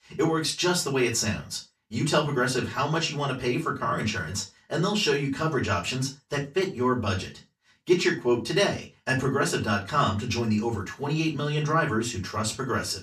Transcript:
It works just the way it sounds. You tell Progressive how much you want to pay for car insurance, and they'll show you coverage options that fit your budget. Get your quote today at progressive.com to join the over 28 million drivers who trust